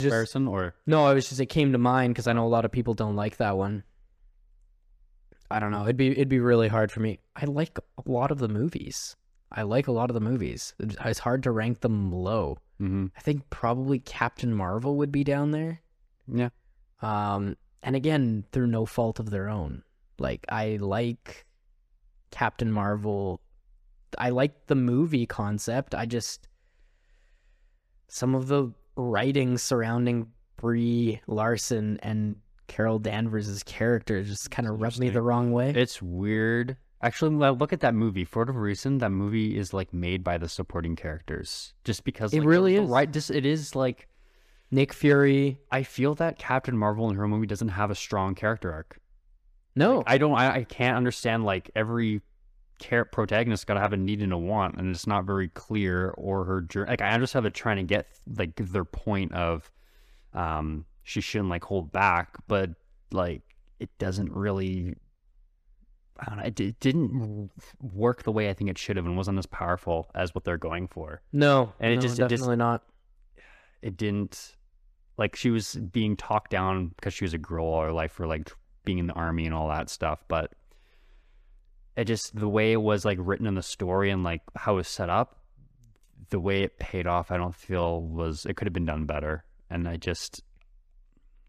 just person or no i was just it came to mind because i know a lot of people don't like that one I don't know. It'd be it'd be really hard for me. I like a lot of the movies. I like a lot of the movies. It's hard to rank them low. Mm-hmm. I think probably Captain Marvel would be down there. Yeah. Um, and again, through no fault of their own. Like I like Captain Marvel. I like the movie concept. I just some of the writing surrounding Brie Larson and. Carol Danvers' character just kind of yes, rubbed me the wrong way. It's weird. Actually, when I look at that movie. For whatever reason, that movie is like made by the supporting characters just because it like, really is. Right, just, it is like Nick Fury. I feel that Captain Marvel in her movie doesn't have a strong character arc. No. Like, I don't. I, I can't understand like every protagonist got to have a need and a want and it's not very clear or her journey. Like, I just have it trying to get like their point of, um, she shouldn't like hold back, but like it doesn't really. I don't know. It d- didn't work the way I think it should have and wasn't as powerful as what they're going for. No. And it no, just definitely it just, not It didn't. Like she was being talked down because she was a girl all her life for like being in the army and all that stuff. But it just, the way it was like written in the story and like how it was set up, the way it paid off, I don't feel was it could have been done better. And I just